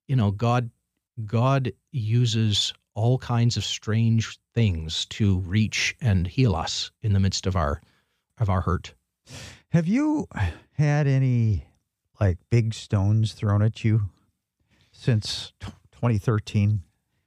you know god God uses all kinds of strange things to reach and heal us in the midst of our of our hurt. Have you had any like big stones thrown at you since t- 2013